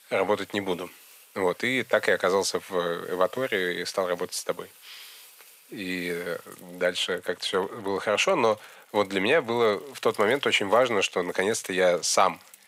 работать не буду. Вот. И так я оказался в Эваторе и стал работать с тобой. И дальше как-то все было хорошо, но вот для меня было в тот момент очень важно, что наконец-то я сам